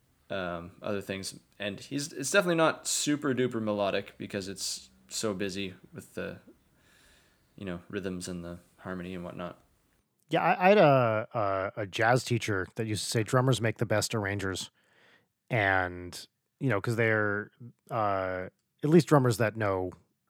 other things, and he's—it's definitely not super duper melodic because it's so busy with the, you know, rhythms and the harmony and whatnot. Yeah, I, I had a, a a jazz teacher that used to say drummers make the best arrangers. And, you know, cause they're, uh, at least drummers that know,